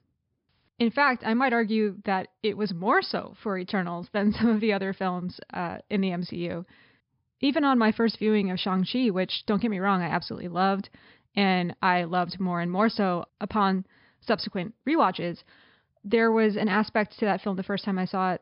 In fact, I might argue that it was more so for Eternals than some of the other films uh, in the MCU. Even on my first viewing of Shang-Chi, which, don't get me wrong, I absolutely loved, and I loved more and more so upon subsequent rewatches. There was an aspect to that film the first time I saw it